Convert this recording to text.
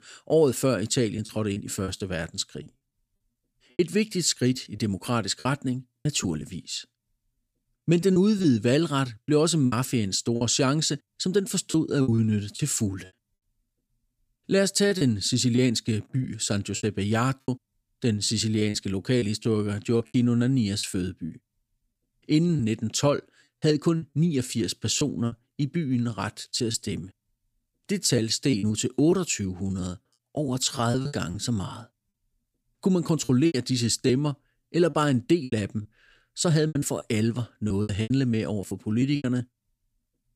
året før Italien trådte ind i Første Verdenskrig. Et vigtigt skridt i demokratisk retning, naturligvis. Men den udvidede valgret blev også en store chance, som den forstod at udnytte til fulde. Lad os tage den sicilianske by San Giuseppe Jato, den sicilianske lokalhistoriker Gioacchino Nanias fødeby. Inden 1912 havde kun 89 personer i byen ret til at stemme. Det tal steg nu til 2800, over 30 gange så meget. Kunne man kontrollere disse stemmer, eller bare en del af dem, så havde man for alvor noget at handle med over for politikerne.